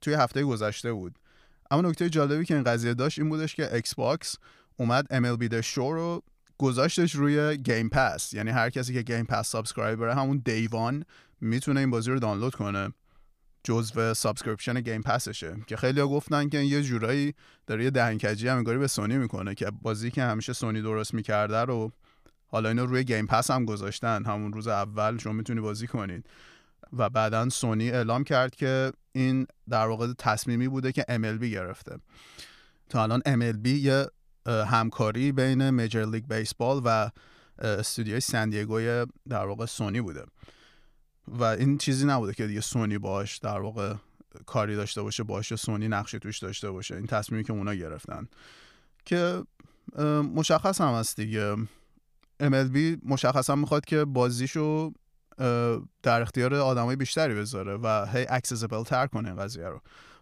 توی هفته گذشته بود اما نکته جالبی که این قضیه داشت این بودش که اکس باکس اومد MLB The Show رو گذاشتش روی گیم پس یعنی هر کسی که گیم پس سابسکرایب همون دیوان میتونه این بازی رو دانلود کنه جزو سابسکریپشن گیم پسشه که خیلی ها گفتن که یه جورایی داره یه دهنکجی هم به سونی میکنه که بازی که همیشه سونی درست میکرده رو حالا اینو رو روی گیم پس هم گذاشتن همون روز اول شما میتونی بازی کنید و بعدا سونی اعلام کرد که این در واقع تصمیمی بوده که MLB گرفته تا الان MLB یه همکاری بین میجر لیگ بیسبال و استودیوی سندیگوی در واقع سونی بوده و این چیزی نبوده که دیگه سونی باش در واقع کاری داشته باشه باشه سونی نقشه توش داشته باشه این تصمیمی که اونا گرفتن که مشخص هم هست دیگه MLB مشخص هم میخواد که بازیشو در اختیار آدمای بیشتری بذاره و هی hey, اکسسبل تر کنه این قضیه رو